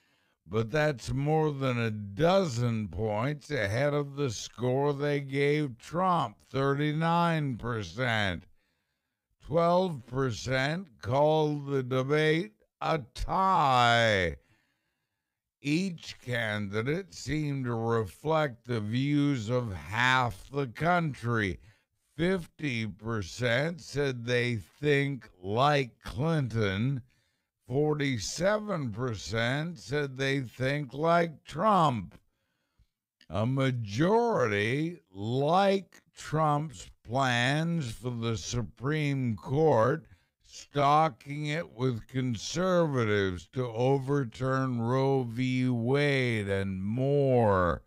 but that's more than a dozen points ahead of the score they gave Trump, 39%. 12% called the debate a tie. Each candidate seemed to reflect the views of half the country. 50% 50% said they think like Clinton. 47% said they think like Trump. A majority like Trump's plans for the Supreme Court, stalking it with conservatives to overturn Roe v. Wade and more.